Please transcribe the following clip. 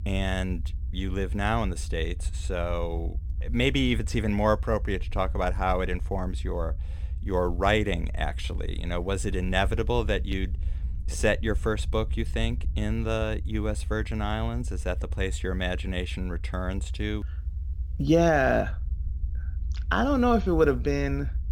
and you live now in the states so maybe it's even more appropriate to talk about how it informs your, your writing actually you know was it inevitable that you'd set your first book you think in the us virgin islands is that the place your imagination returns to. yeah i don't know if it would have been